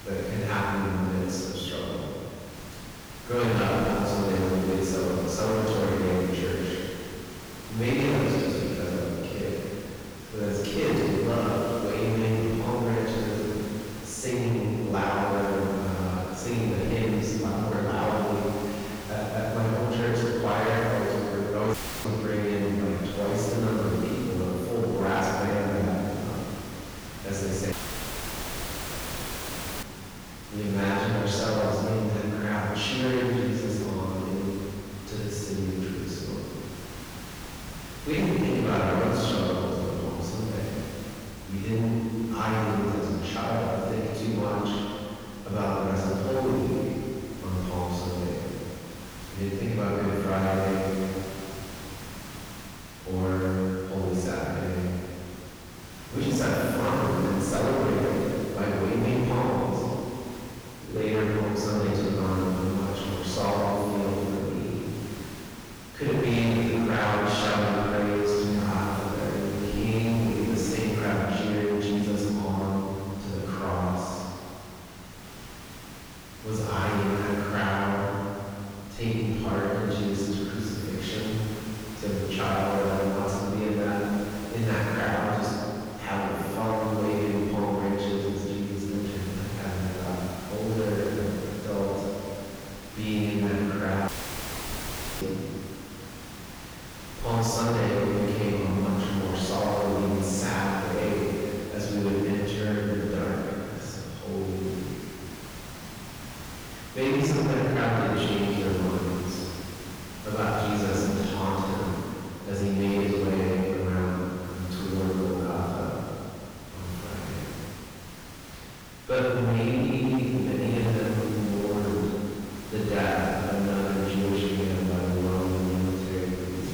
that can happen in the midst of struggle. Growing up, Palm Sunday was a big cele- celebratory day in the church. Maybe that was just because I was a kid. So as kids, we loved waving the palm branches and singing louder, uh, singing the hymns a lot more loudly. At, at my home church, the choir always br- always to bring in like twice the number of people and a full brass band backing them up as they sang We imagined ourselves in that crowd cheering Jesus on into the city of Jerusalem. We didn't think about our own struggles on Palm Sunday. We didn't. I didn't, as a child, think too much about the rest of Holy Week on Palm Sunday. We didn't think about Good Friday or Holy Saturday. We just had fun and celebrated by waving palms. Later, Palm Sunday took on a much more solemn feel for me. Could it be that the crowd shouting praise to God for their new king would be the same crowd jeering Jesus on to the cross? Was I in that crowd? taking part in Jesus' crucifixion. see as a child i wanted to be in that in that crowd just having fun waving palm branches as jesus entered but as i got older as an adult being in that crowd palm sunday became a much more solemn and even sad day as we would enter the darkness of holy week. Maybe some of that crowd did change their minds about Jesus and taunt him as he made his way around uh, toward Golgotha on Friday. But maybe many of them mourned the death of another Jewish man by the Roman military police